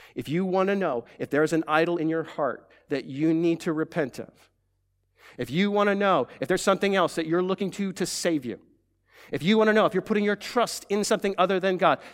If you want to know if there is an idol in your heart that you need to repent of, if you want to know if there's something else that you're looking to to save you, if you want to know if you're putting your trust in something other than God,